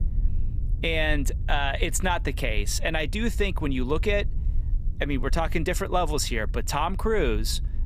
and uh, it's not the case and I do think when you look at I mean, we're talking different levels here, but Tom Cruise,